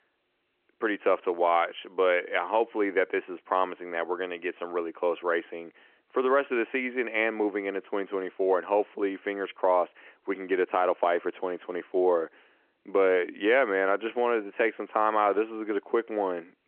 pretty tough to watch. But hopefully, that this is promising that we're going to get some really close racing. For the rest of the season and moving into 2024. And hopefully, fingers crossed, we can get a title fight for 2024. But yeah, man, I just wanted to take some time out. This is a good a quick one.